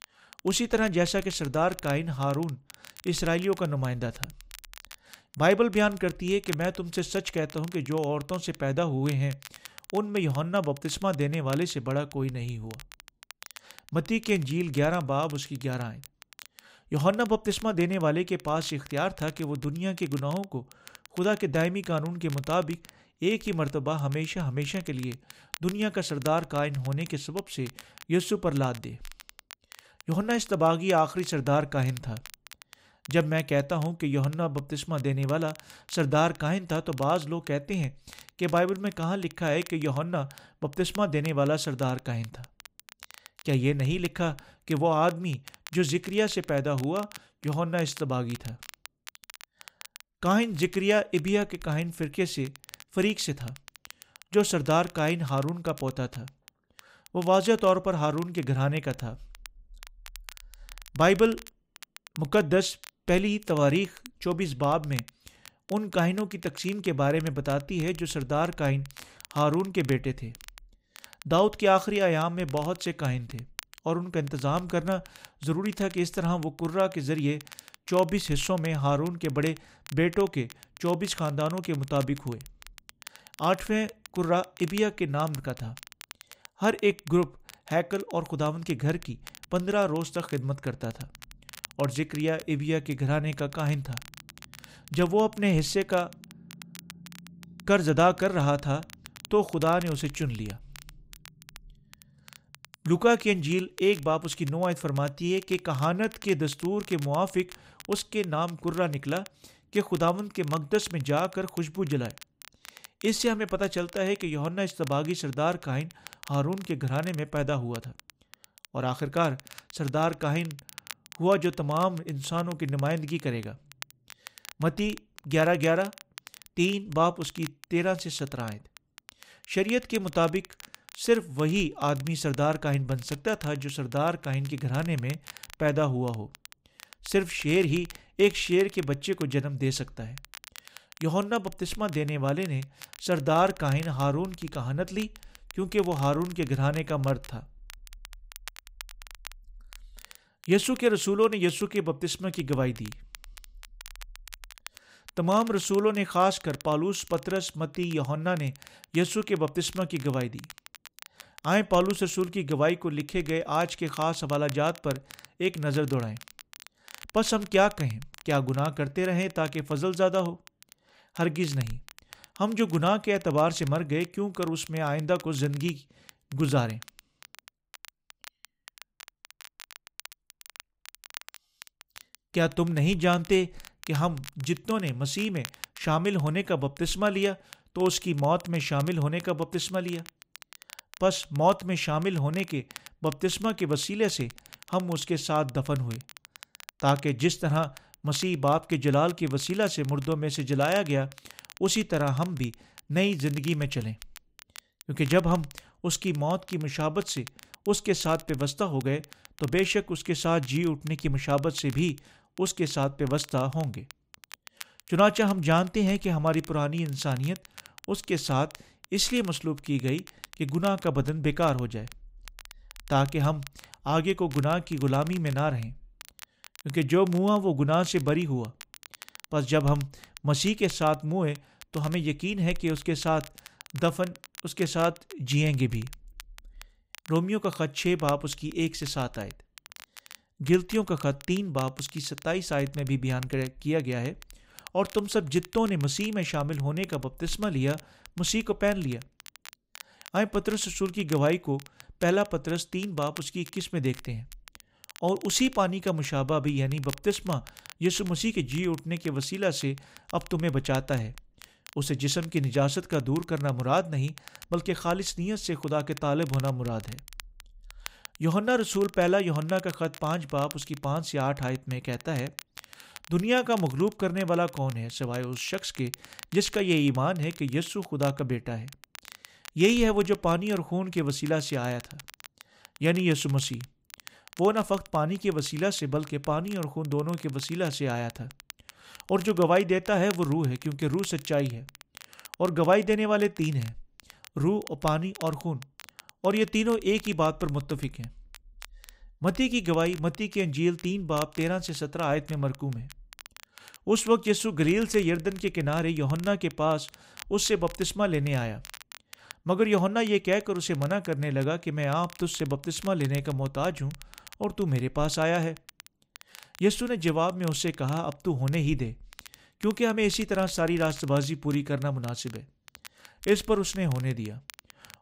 اسی طرح جیسا کہ سردار کائن ہارون اسرائیلیوں کا نمائندہ تھا بائبل بیان کرتی ہے کہ میں تم سے سچ کہتا ہوں کہ جو عورتوں سے پیدا ہوئے ہیں ان میں یوننا بپتسما دینے والے سے بڑا کوئی نہیں ہوا متی کے انجیل گیارہ باب اس کی گیارہ آئند یوننا بپتسما دینے والے کے پاس اختیار تھا کہ وہ دنیا کے گناہوں کو خدا کے دائمی قانون کے مطابق ایک ہی مرتبہ ہمیشہ ہمیشہ کے لیے دنیا کا سردار کائن ہونے کے سبب سے پر لاد دے یوننا استباغی آخری سردار کائن تھا جب میں کہتا ہوں کہ یونا بپتسمہ دینے والا سردار کائن تھا تو بعض لوگ کہتے ہیں کہ بائبل میں کہاں لکھا ہے کہ یوننا بپتسمہ دینے والا سردار کائن تھا کیا یہ نہیں لکھا کہ وہ آدمی جو ذکریہ سے پیدا ہوا جوہرنا استباغی تھا کائن ذکریہ ابیا کے کہہن فرقے سے فریق سے تھا جو سردار کائن ہارون کا پوتا تھا وہ واضح طور پر ہارون کے گھرانے کا تھا بائبل مقدس پہلی تواریخ چوبیس باب میں ان کی تقسیم کے بارے میں بتاتی ہے جو سردار کائن ہارون کے بیٹے تھے داؤد کے آخری آیام میں بہت سے کہن تھے اور ان کا انتظام کرنا ضروری تھا کہ اس طرح وہ کرا کے ذریعے چوبیس حصوں میں ہارون کے بڑے بیٹوں کے چوبیس خاندانوں کے مطابق ہوئے آٹھویں کرا ابیا کے نام کا تھا ہر ایک گروپ ہیکل اور خداون کے گھر کی پندرہ روز تک خدمت کرتا تھا اور ذکر ابیا کے گھرانے کا کاہن تھا جب وہ اپنے حصے کا قرض ادا کر رہا تھا تو خدا نے اسے چن لیا لکا کی انجیل ایک باپ اس کی نوعت فرماتی ہے کہ کہانت کے دستور کے موافق اس کے نام کرا نکلا کہ خداوند کے مقدس میں جا کر خوشبو جلائے اس سے ہمیں پتہ چلتا ہے کہ یوم استباغی سردار کاہن ہارون کے گھرانے میں پیدا ہوا تھا اور آخرکار سردار کاہن ہوا جو تمام انسانوں کی نمائندگی کرے گا متی گیارہ گیارہ تین باپ اس کی تیرہ سے سترہ آیت شریعت کے مطابق صرف وہی آدمی سردار کاہن بن سکتا تھا جو سردار کاہن کے گھرانے میں پیدا ہوا ہو صرف شیر ہی ایک شیر کے بچے کو جنم دے سکتا ہے یہونا بپتسما دینے والے نے سردار کاہن ہارون کی کہانت لی کیونکہ وہ ہارون کے گھرانے کا مرد تھا یسو کے رسولوں نے یسو کے بپتسما کی گواہی دی تمام رسولوں نے خاص کر پالوس پترس متی یونہ نے یسو کے بپتسما کی گواہی دی آئیں پالو رسول کی گواہی کو لکھے گئے آج کے خاص حوالہ جات پر ایک نظر دوڑائیں بس ہم کیا کہیں کیا گناہ کرتے رہیں تاکہ فضل زیادہ ہو ہرگز نہیں ہم جو گناہ کے اعتبار سے مر گئے کیوں کر اس میں آئندہ کو زندگی گزاریں کیا تم نہیں جانتے کہ ہم جتنوں نے مسیح میں شامل ہونے کا بپتسمہ لیا تو اس کی موت میں شامل ہونے کا بپتسمہ لیا پس موت میں شامل ہونے کے بپتسمہ کے وسیلے سے ہم اس کے ساتھ دفن ہوئے تاکہ جس طرح مسیح باپ کے جلال کے وسیلہ سے مردوں میں سے جلایا گیا اسی طرح ہم بھی نئی زندگی میں چلیں کیونکہ جب ہم اس کی موت کی مشابت سے اس کے ساتھ ویوستہ ہو گئے تو بے شک اس کے ساتھ جی اٹھنے کی مشابت سے بھی اس کے ساتھ ویوستہ ہوں گے چنانچہ ہم جانتے ہیں کہ ہماری پرانی انسانیت اس کے ساتھ اس لیے مصلوب کی گئی کہ گناہ کا بدن بیکار ہو جائے تاکہ ہم آگے کو گناہ کی غلامی میں نہ رہیں کیونکہ جو منہ وہ گناہ سے بری ہوا پس جب ہم مسیح کے ساتھ منہیں تو ہمیں یقین ہے کہ اس کے ساتھ دفن اس کے ساتھ جئیں گے بھی رومیوں کا خط چھ باپ اس کی ایک سے سات آیت گلتیوں کا خط تین باپ اس کی ستائیس آیت میں بھی بیان کیا گیا ہے اور تم سب جتوں نے مسیح میں شامل ہونے کا بپتسمہ لیا مسیح کو پہن لیا آئیں پترس رسول کی گواہی کو پہلا پترس تین باپ اس کی اکیس میں دیکھتے ہیں اور اسی پانی کا مشابہ بھی یعنی بپتسماں یسو مسیح کے جی اٹھنے کے وسیلہ سے اب تمہیں بچاتا ہے اسے جسم کی نجاست کا دور کرنا مراد نہیں بلکہ خالص نیت سے خدا کے طالب ہونا مراد ہے یوننا رسول پہلا یوننا کا خط پانچ باپ اس کی پانچ سے آٹھ آیت میں کہتا ہے دنیا کا مغلوب کرنے والا کون ہے سوائے اس شخص کے جس کا یہ ایمان ہے کہ یسو خدا کا بیٹا ہے یہی ہے وہ جو پانی اور خون کے وسیلہ سے آیا تھا یعنی یسو مسیح وہ نہ فخت پانی کے وسیلہ سے بلکہ پانی اور خون دونوں کے وسیلہ سے آیا تھا اور جو گواہی دیتا ہے وہ روح ہے کیونکہ روح سچائی ہے اور گواہی دینے والے تین ہیں روح پانی اور خون اور یہ تینوں ایک ہی بات پر متفق ہیں متی کی گواہی متی کی انجیل تین باپ تیرہ سے سترہ آیت میں مرکوم ہے اس وقت یسو گلیل سے یردن کے کنارے یونا کے پاس اس سے لینے آیا مگر یونا یہ کہہ کر اسے منع کرنے لگا کہ میں آپ تجھ سے بپتسما لینے کا محتاج ہوں اور تو میرے پاس آیا ہے یسو نے جواب میں اسے کہا اب تو ہونے ہی دے کیونکہ ہمیں اسی طرح ساری راست بازی پوری کرنا مناسب ہے اس پر اس نے ہونے دیا